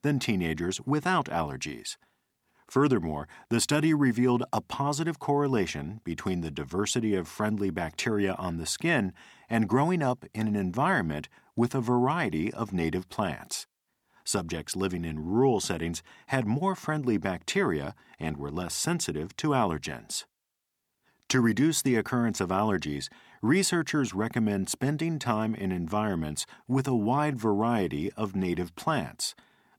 Than teenagers without allergies. Furthermore, the study revealed a positive correlation between the diversity of friendly bacteria on the skin and growing up in an environment with a variety of native plants. Subjects living in rural settings had more friendly bacteria and were less sensitive to allergens. To reduce the occurrence of allergies, researchers recommend spending time in environments with a wide variety of native plants.